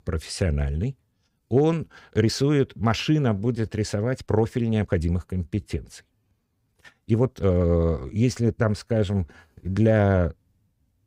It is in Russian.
профессиональный. Он рисует, машина будет рисовать профиль необходимых компетенций. И вот э, если там, скажем, для